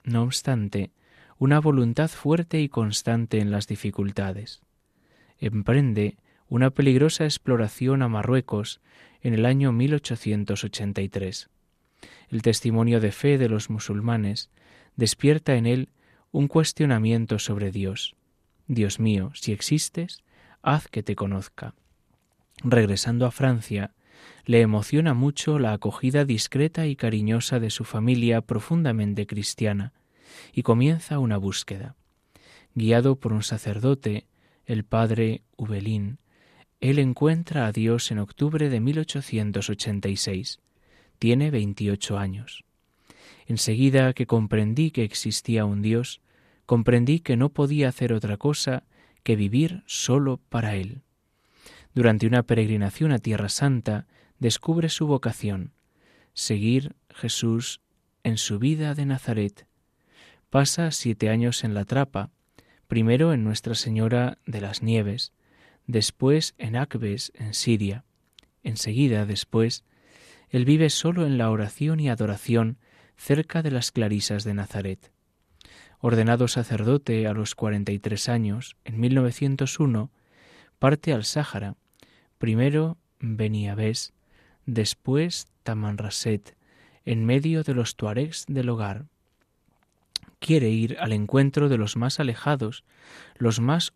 no obstante, una voluntad fuerte y constante en las dificultades. Emprende una peligrosa exploración a Marruecos en el año 1883. El testimonio de fe de los musulmanes despierta en él un cuestionamiento sobre Dios. Dios mío, si existes, haz que te conozca. Regresando a Francia, le emociona mucho la acogida discreta y cariñosa de su familia profundamente cristiana y comienza una búsqueda. Guiado por un sacerdote, el padre Ubelín, él encuentra a Dios en octubre de 1886. Tiene 28 años. Enseguida que comprendí que existía un Dios, Comprendí que no podía hacer otra cosa que vivir solo para Él. Durante una peregrinación a Tierra Santa descubre su vocación, seguir Jesús en su vida de Nazaret. Pasa siete años en la Trapa, primero en Nuestra Señora de las Nieves, después en Acves, en Siria. Enseguida después, Él vive solo en la oración y adoración cerca de las clarisas de Nazaret. Ordenado sacerdote a los cuarenta y tres años, en 1901, parte al Sáhara, primero Beniabés, después Tamanraset, en medio de los tuaregs del hogar. Quiere ir al encuentro de los más alejados, los más